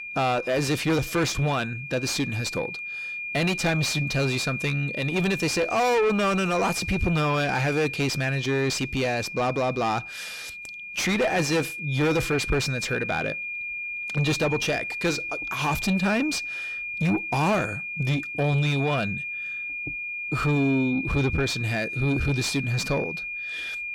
as if you're the first one that the student has told anytime a student tells you something and even if they say oh well no no no lots of people know it I have a case manager cPS blah blah blah treat it as if you're the first person that's heard about it and just double check cuz oftentimes you are the only one who who the person had who who the student has told